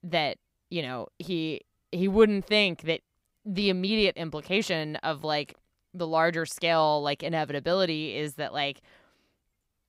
that you know he he wouldn't think that the immediate implication of like the larger scale like inevitability is that like